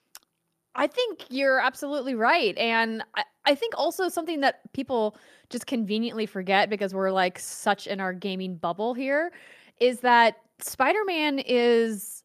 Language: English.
i think you're absolutely right and i I think also something that people just conveniently forget because we're like such in our gaming bubble here, is that Spider-Man is